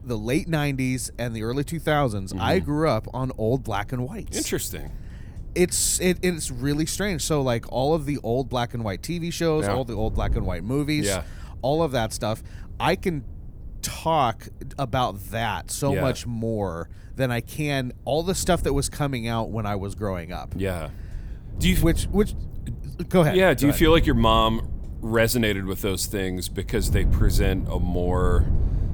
the late '90s and the early 2000s, mm-hmm. I grew up on old black and whites. Interesting. It's it, it's really strange. So like all of the old black and white TV shows, yeah. all the old black and white movies, yeah. all of that stuff, I can talk about that so yeah. much more than I can all the stuff that was coming out when I was growing up. Yeah. Do you f- which which go ahead? Yeah. Do you ahead. feel like your mom? Resonated with those things because they present a more